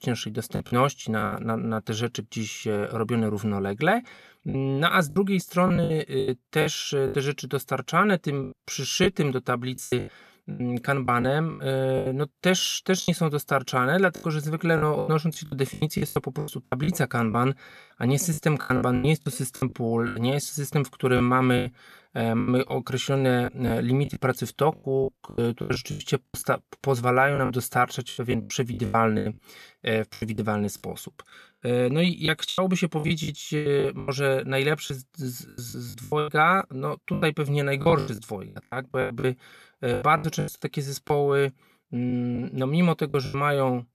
naszej dostępności na, na, na te rzeczy gdzieś robione równolegle, no a z drugiej strony też te rzeczy dostarczane tym przyszytym do tablicy. Kanbanem, no też, też nie są dostarczane, dlatego że zwykle, no, odnosząc się do definicji, jest to po prostu tablica kanban, a nie system kanban, nie jest to system pull, nie jest to system, w którym mamy, mamy określone limity pracy w toku, które rzeczywiście posta- pozwalają nam dostarczać w pewien przewidywalny, w przewidywalny sposób. No, i jak chciałoby się powiedzieć, może najlepszy z, z, z dwojga, no tutaj pewnie najgorszy z dwojga, tak? bo jakby bardzo często takie zespoły, no, mimo tego, że mają